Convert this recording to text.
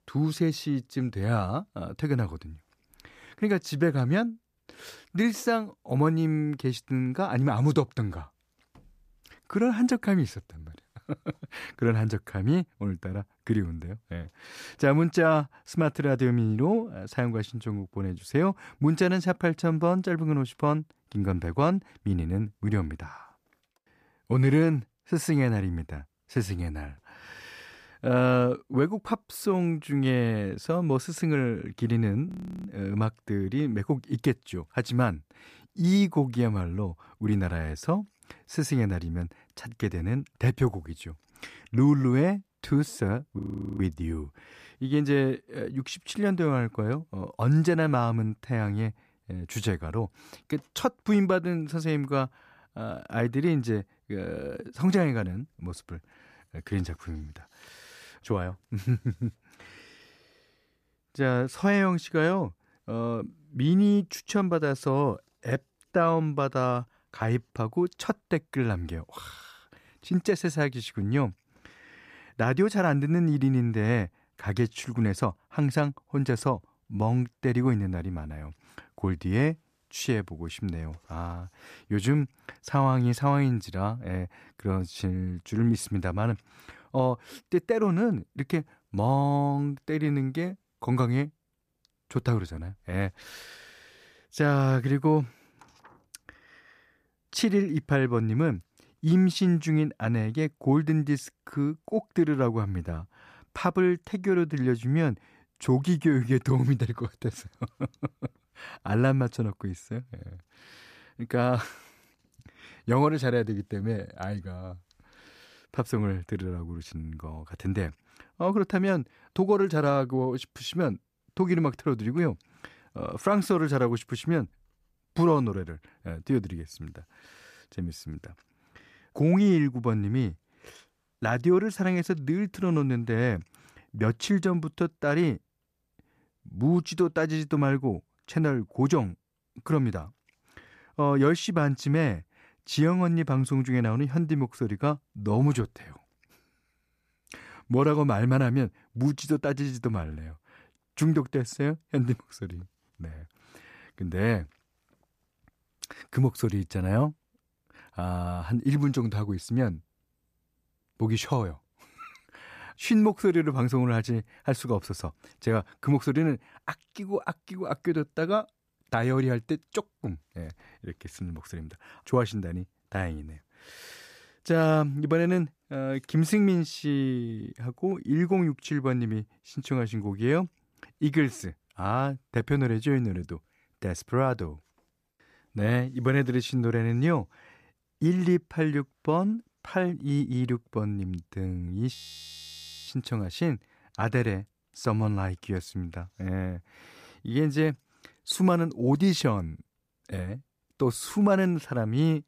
두세 시쯤 돼야 퇴근하거든요. 그러니까 집에 가면 늘상 어머님 계시든가 아니면 아무도 없든가. 그런 한적함이 있었단 말이에요. 그런 한적함이 오늘따라 그리운데요. 네. 자, 문자 스마트 라디오 미니로 사용과 신청곡 보내주세요. 문자는 48,000번, 짧은 건5 0원긴건 100원, 미니는 무료입니다 오늘은 스승의 날입니다. 스승의 날. 어, 외국 팝송 중에서 뭐 스승을 기리는 음악들이 몇곡 있겠죠. 하지만 이 곡이야말로 우리나라에서 스승의 날이면 찾게 되는 대표곡이죠. 룰루의 To 위 h e With You. 이게 이제 67년도에 할 거예요. 어, 언제나 마음은 태양의 주제가로 그첫 부인받은 선생님과 아이들이 이제 성장해가는 모습을 그린 작품입니다. 좋아요. 자, 서혜영 씨가요, 어, 미니 추천받아서 앱 다운받아 가입하고 첫 댓글 남겨요. 와, 진짜 새삼이시군요 라디오 잘안 듣는 1인인데 가게 출근해서 항상 혼자서 멍 때리고 있는 날이 많아요. 골디에 취해보고 싶네요. 아, 요즘 상황이 상황인지라, 예, 그러실 줄은 믿습니다만, 어, 때로는 이렇게 멍 때리는 게 건강에 좋다 그러잖아요. 예. 자, 그리고 7128번님은 임신 중인 아내에게 골든 디스크 꼭 들으라고 합니다. 팝을 태교로 들려주면 조기교육에 도움이 될것 같아서요. 알람 맞춰놓고 있어요 그러니까 영어를 잘해야 되기 때문에 아이가 팝송을 들으라고 그러신 것 같은데 어 그렇다면 독어를 잘하고 싶으시면 독일음악 틀어드리고요 어 프랑스어를 잘하고 싶으시면 불어노래를 네. 띄워드리겠습니다 재밌습니다 0219번님이 라디오를 사랑해서 늘 틀어놓는데 며칠 전부터 딸이 무지도 따지지도 말고 채널 고정, 그럽니다. 어, 10시 반쯤에 지영 언니 방송 중에 나오는 현디 목소리가 너무 좋대요. 뭐라고 말만 하면 묻지도 따지지도 말래요. 중독됐어요? 현디 목소리. 네. 근데 그 목소리 있잖아요. 아, 한 1분 정도 하고 있으면 목이 쉬워요. 쉰 목소리를 방송을 하지 할 수가 없어서 제가 그 목소리는 아끼고 아끼고 아껴뒀다가 다이어리 할때 조금 이렇게 쓰는 목소리입니다. 좋아하신다니 다행이네요. 자 이번에는 김승민 씨하고 일공육칠 번님이 신청하신 곡이에요. 이글스 아 대표 노래죠 이 노래도 d e s p e 네 이번에 들으신 노래는요 1 2 8 6번 8226번님 등이 신청하신 아델의 s o m e o n Like 였습니다. 예. 이게 이제 수많은 오디션에 또 수많은 사람이